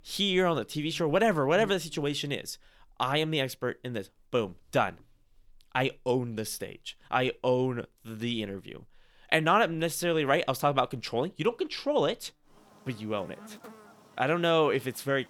here on the TV show, whatever, whatever the situation is, I am the expert in this. Boom, done. I own the stage. I own the interview, and not necessarily right. I was talking about controlling. You don't control it, but you own it. I don't know if it's very